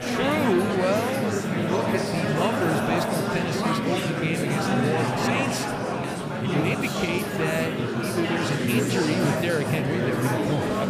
true. Well, if you look at the numbers based on Tennessee's opening game against the New Orleans Saints, it would indicate that either there's an injury with Derrick Henry that we don't know